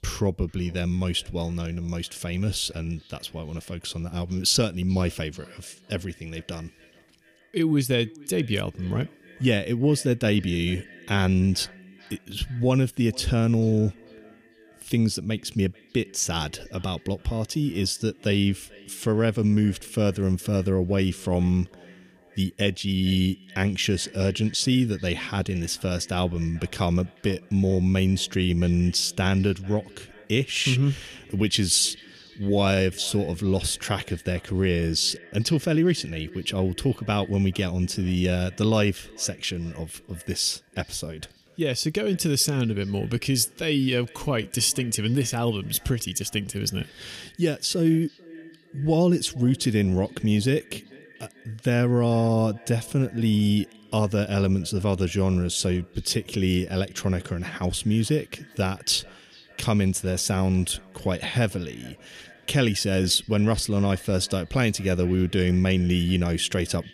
probably their most well-known and most famous and that's why i want to focus on that album it's certainly my favorite of everything they've done it was their debut album right yeah it was their debut and it's one of the eternal things that makes me a bit sad about block party is that they've forever moved further and further away from the edgy anxious urgency that they had in this first album become a bit more mainstream and standard rock ish, mm-hmm. which is why I've sort of lost track of their careers until fairly recently, which I will talk about when we get onto the uh, the live section of of this episode, yeah, so go into the sound a bit more because they are quite distinctive, and this album's pretty distinctive, isn't it yeah, so while it's rooted in rock music there are definitely other elements of other genres so particularly electronica and house music that come into their sound quite heavily kelly says when russell and i first started playing together we were doing mainly you know straight up